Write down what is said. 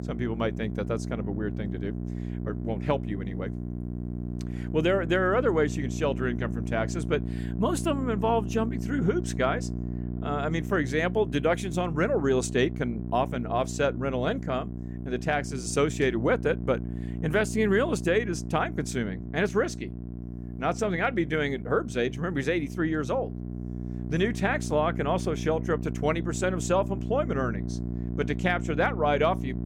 some people might think that that's kind of a weird thing to do or it won't help you anyway. Well, there are, there are other ways you can shelter income from taxes, but most of them involve jumping through hoops, guys. Uh, I mean, for example, deductions on rental real estate can often offset rental income and the taxes associated with it. But investing in real estate is time consuming and it's risky. Not something I'd be doing at Herb's age. Remember, he's 83 years old the new tax law can also shelter up to 20% of self-employment earnings. But to capture that write off, you